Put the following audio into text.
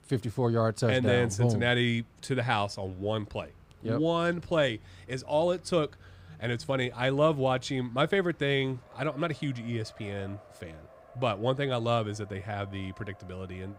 fifty-four yards touchdown, and then Cincinnati Boom. to the house on one play. Yep. One play is all it took, and it's funny. I love watching. My favorite thing. I don't. I'm not a huge ESPN fan, but one thing I love is that they have the predictability and